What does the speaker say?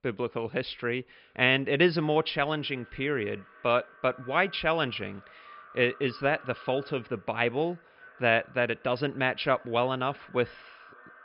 biblical history, and it is a more challenging period. But, but why challenging? Is that the fault of the Bible that, that it doesn't match up well enough with